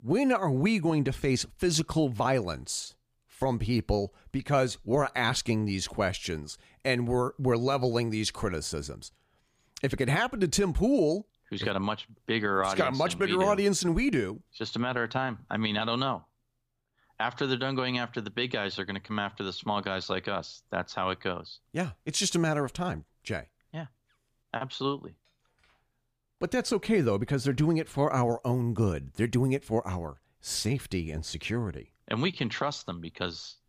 when are we going to face physical violence from people because we're asking these questions and we're we're leveling these criticisms if it could happen to Tim Poole... who's got a much bigger audience, he's got a much than bigger audience than we do, it's just a matter of time. I mean, I don't know. After they're done going after the big guys, they're going to come after the small guys like us. That's how it goes. Yeah, it's just a matter of time, Jay. Yeah, absolutely. But that's okay though, because they're doing it for our own good. They're doing it for our safety and security, and we can trust them because